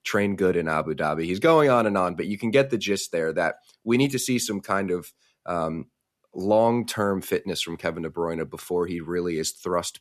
trained good in Abu Dhabi. He's going on and on, but you can get the gist there that we need to see some kind of um long-term fitness from Kevin De Bruyne before he really is thrust